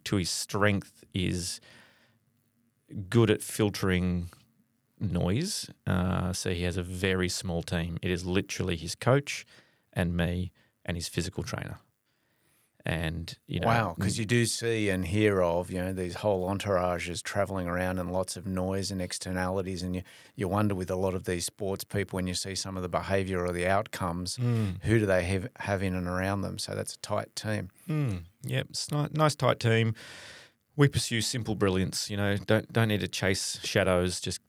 to his strength, is good at filtering noise, uh, so he has a very small team. It is literally his coach, and me, and his physical trainer and you know. wow because you do see and hear of you know these whole entourages traveling around and lots of noise and externalities and you you wonder with a lot of these sports people when you see some of the behavior or the outcomes mm. who do they have have in and around them so that's a tight team mm. yep it's not, nice tight team we pursue simple brilliance you know don't, don't need to chase shadows just